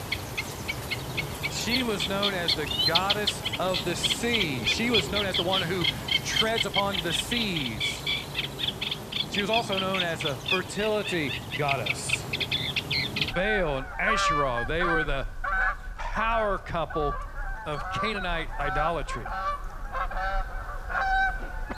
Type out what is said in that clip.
She was known as the goddess of the sea. She was known as the one who treads upon the seas. She was also known as a fertility goddess. Baal and Asherah, they were the power couple of Canaanite idolatry.